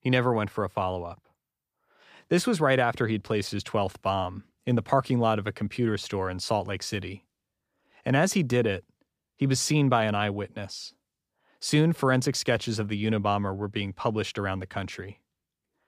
He never went for a follow up. This was right after he'd placed his 12th bomb in the parking lot of a computer store in Salt Lake City. And as he did it, he was seen by an eyewitness. Soon, forensic sketches of the Unabomber were being published around the country.